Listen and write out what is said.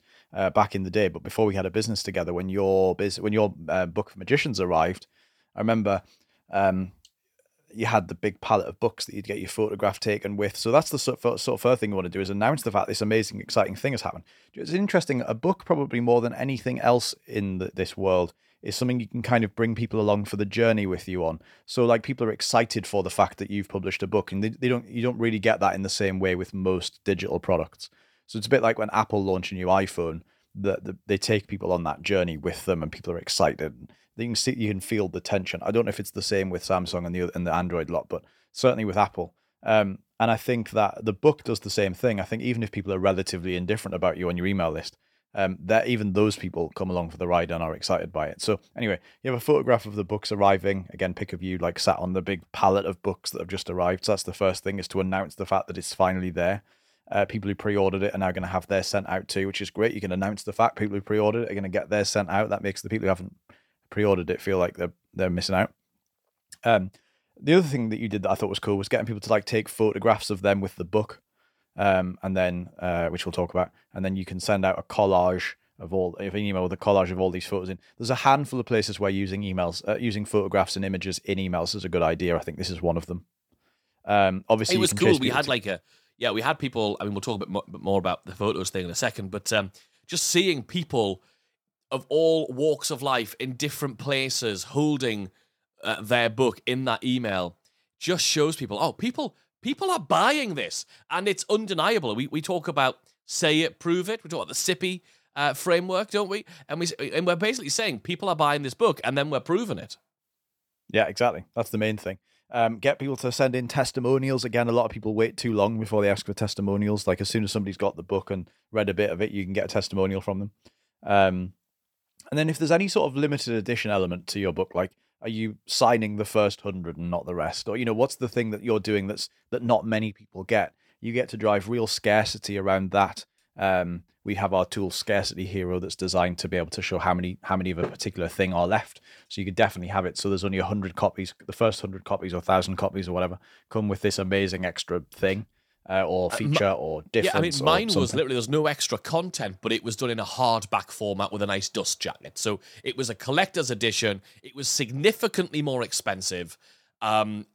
uh, back in the day, but before we had a business together, when your when your uh, book of magicians arrived, I remember. Um, you had the big palette of books that you'd get your photograph taken with. So that's the sort of first sort of thing you want to do is announce the fact this amazing, exciting thing has happened. It's interesting. A book probably more than anything else in the, this world is something you can kind of bring people along for the journey with you on. So like people are excited for the fact that you've published a book and they, they don't, you don't really get that in the same way with most digital products. So it's a bit like when Apple launched a new iPhone, that the, they take people on that journey with them and people are excited and you can, see, you can feel the tension. I don't know if it's the same with Samsung and the other, and the Android lot, but certainly with Apple. Um, And I think that the book does the same thing. I think even if people are relatively indifferent about you on your email list, um, that even those people come along for the ride and are excited by it. So, anyway, you have a photograph of the books arriving. Again, pick a view like sat on the big palette of books that have just arrived. So, that's the first thing is to announce the fact that it's finally there. Uh, people who pre ordered it are now going to have their sent out too, which is great. You can announce the fact people who pre ordered it are going to get theirs sent out. That makes the people who haven't. Pre-ordered, it feel like they're, they're missing out. Um, the other thing that you did that I thought was cool was getting people to like take photographs of them with the book, um, and then uh, which we'll talk about, and then you can send out a collage of all, an email with a collage of all these photos. In there's a handful of places where using emails, uh, using photographs and images in emails is a good idea. I think this is one of them. Um, obviously, it was you can cool. Chase cool. We had too. like a yeah, we had people. I mean, we'll talk a bit more about the photos thing in a second, but um, just seeing people. Of all walks of life in different places, holding uh, their book in that email just shows people. Oh, people! People are buying this, and it's undeniable. We, we talk about say it, prove it. We talk about the Sippy uh, framework, don't we? And we and we're basically saying people are buying this book, and then we're proving it. Yeah, exactly. That's the main thing. um Get people to send in testimonials. Again, a lot of people wait too long before they ask for testimonials. Like as soon as somebody's got the book and read a bit of it, you can get a testimonial from them. Um, and then, if there's any sort of limited edition element to your book, like are you signing the first hundred and not the rest, or you know, what's the thing that you're doing that's that not many people get? You get to drive real scarcity around that. Um, we have our tool, scarcity hero, that's designed to be able to show how many how many of a particular thing are left. So you could definitely have it. So there's only a hundred copies. The first hundred copies, or thousand copies, or whatever, come with this amazing extra thing. Uh, or feature or difference. Yeah, I mean, mine was literally there's no extra content, but it was done in a hardback format with a nice dust jacket. So it was a collector's edition. It was significantly more expensive, um,